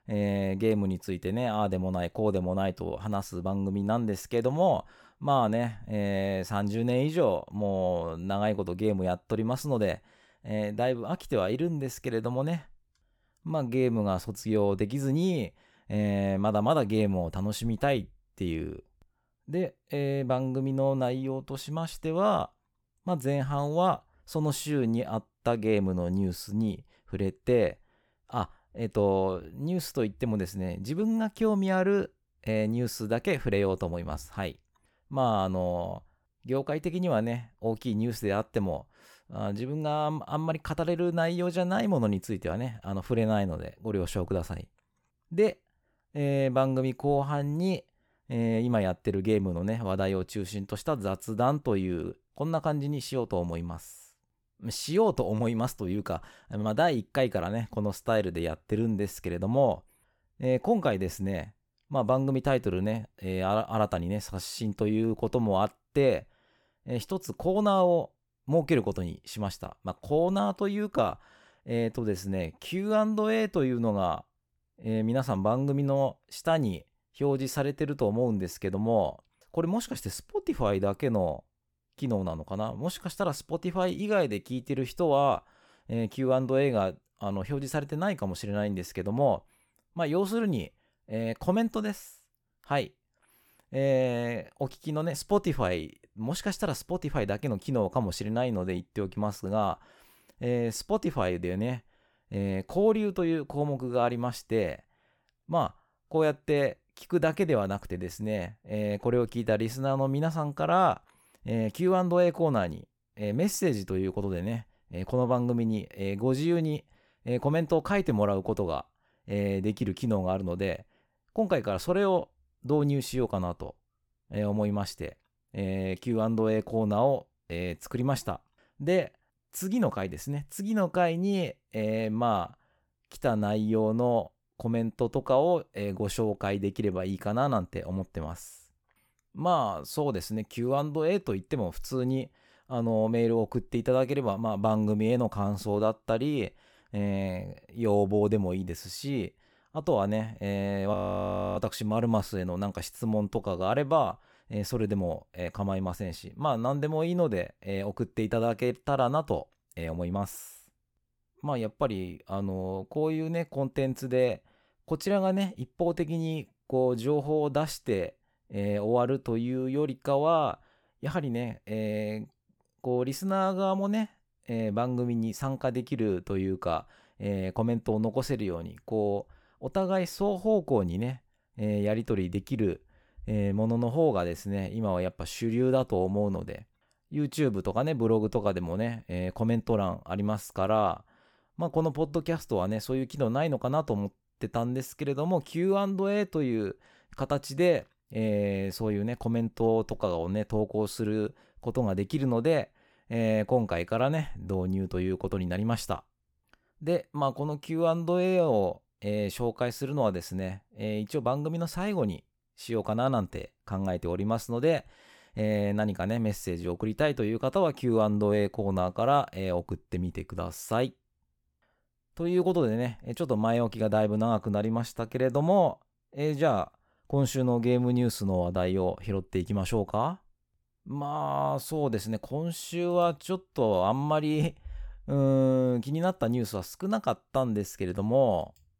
えー、ゲームについてねああでもないこうでもないと話す番組なんですけどもまあね、えー、30年以上もう長いことゲームやっておりますので、えー、だいぶ飽きてはいるんですけれどもね、まあ、ゲームが卒業できずに、えー、まだまだゲームを楽しみたいっていうで、えー、番組の内容としましては、まあ、前半はその週にあったゲームのニュースに触れてあニュースといってもですね自分が興味あるニュースだけ触れようと思いますはいまああの業界的にはね大きいニュースであっても自分があんまり語れる内容じゃないものについてはね触れないのでご了承くださいで番組後半に今やってるゲームのね話題を中心とした雑談というこんな感じにしようと思いますしようと思いますというか、まあ、第1回からね、このスタイルでやってるんですけれども、えー、今回ですね、まあ、番組タイトルね、えー、新たにね、刷新ということもあって、一、えー、つコーナーを設けることにしました。まあ、コーナーというか、えっ、ー、とですね、Q&A というのが、えー、皆さん番組の下に表示されてると思うんですけども、これもしかして Spotify だけの機能なのかなもしかしたら Spotify 以外で聞いてる人は、えー、Q&A があの表示されてないかもしれないんですけども、まあ要するに、えー、コメントです。はい。えー、お聞きのね Spotify、もしかしたら Spotify だけの機能かもしれないので言っておきますが、えー、Spotify でよね、えー、交流という項目がありまして、まあこうやって聞くだけではなくてですね、えー、これを聞いたリスナーの皆さんからえー、Q&A コーナーに、えー、メッセージということでね、えー、この番組に、えー、ご自由に、えー、コメントを書いてもらうことが、えー、できる機能があるので、今回からそれを導入しようかなと思いまして、えー、Q&A コーナーを、えー、作りました。で、次の回ですね、次の回に、えー、まあ、来た内容のコメントとかを、えー、ご紹介できればいいかななんて思ってます。まあそうですね Q&A といっても普通にあのメールを送っていただければまあ番組への感想だったりえ要望でもいいですしあとはねえ私マルマスへのなんか質問とかがあればえそれでもえ構いませんしまあ何でもいいのでえ送っていただけたらなと思いますまあやっぱりあのこういうねコンテンツでこちらがね一方的にこう情報を出してえー、終わるというよりかはやはりねえー、こうリスナー側もね、えー、番組に参加できるというか、えー、コメントを残せるようにこうお互い双方向にね、えー、やりとりできる、えー、ものの方がですね今はやっぱ主流だと思うので YouTube とかねブログとかでもね、えー、コメント欄ありますからまあこのポッドキャストはねそういう機能ないのかなと思ってたんですけれども Q&A という形でえー、そういうね、コメントとかをね、投稿することができるので、えー、今回からね、導入ということになりました。で、まあ、この Q&A を、えー、紹介するのはですね、えー、一応番組の最後にしようかななんて考えておりますので、えー、何かね、メッセージを送りたいという方は Q&A コーナーから、えー、送ってみてください。ということでね、ちょっと前置きがだいぶ長くなりましたけれども、えー、じゃあ、今週のゲームニュースの話題を拾っていきましょうか。まあ、そうですね。今週はちょっとあんまり、気になったニュースは少なかったんですけれども